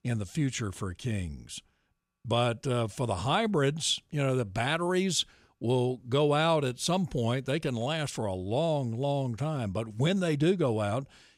in the future for Kings. But uh, for the hybrids, you know, the batteries will go out at some point. They can last for a long, long time. But when they do go out,